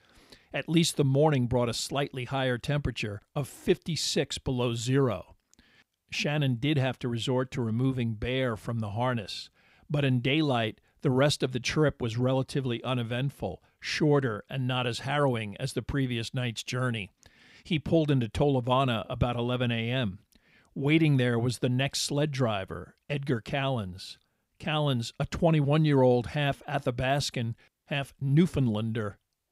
At least the morning brought a slightly higher temperature of 56 below zero. Shannon did have to resort to removing bear from the harness, but in daylight, the rest of the trip was relatively uneventful, shorter, and not as harrowing as the previous night's journey. He pulled into Tolavana about 11 a.m. Waiting there was the next sled driver, Edgar Callens. Callens, a 21 year old, half Athabascan, half Newfoundlander,